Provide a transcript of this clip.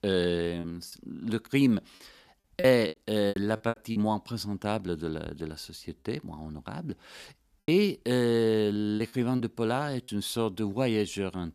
le crime est euh, la partie moins présentable de la, de la société, moins honorable, et euh, l'écrivain de Paula est une sorte de voyageur en